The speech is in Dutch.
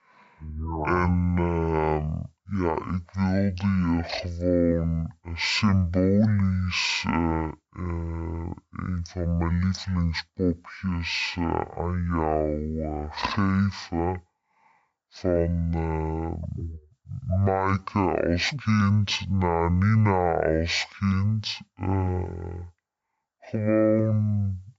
En uh, ja, ik wilde je gewoon symbolisch, uh, uh, een van mijn lievelingspopjes, uh, aan jou uh, geven. Van uh, Maaike als kind naar Nina als kind. Uh, gewoon